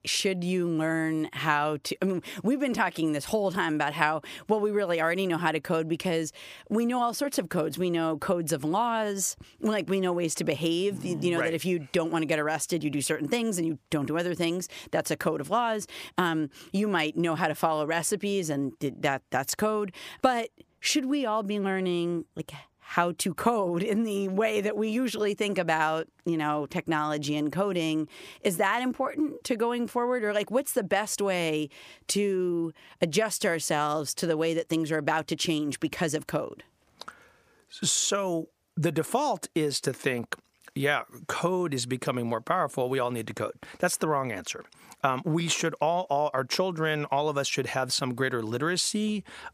should you learn how to I mean we've been talking this whole time about how well, we really already know how to code because we know all sorts of codes. we know codes of laws, like we know ways to behave, you know right. that if you don't want to get arrested, you do certain things and you don't do other things, that's a code of laws. Um, you might know how to follow recipes, and that that's code. but should we all be learning like? how to code in the way that we usually think about, you know, technology and coding. Is that important to going forward? Or like what's the best way to adjust ourselves to the way that things are about to change because of code? So the default is to think, yeah, code is becoming more powerful. We all need to code. That's the wrong answer. Um, we should all all our children, all of us should have some greater literacy